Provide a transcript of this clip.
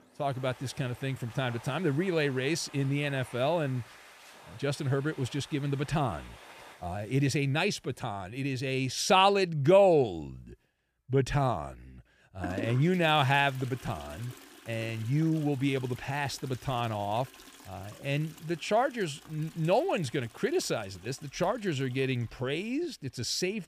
talk about this kind of thing from time to time the relay race in the nfl and uh, justin herbert was just given the baton uh, it is a nice baton it is a solid gold baton uh, and you now have the baton and you will be able to pass the baton off uh, and the Chargers, no one's going to criticize this. The Chargers are getting praised. It's a